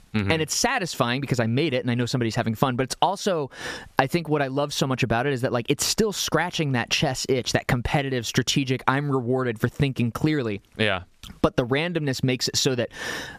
and it's satisfying because i made it and i know somebody's having fun but it's also i think what i love so much about it is that like it's still scratching that chess itch that competitive strategic i'm rewarded for thinking clearly yeah but the randomness makes it so that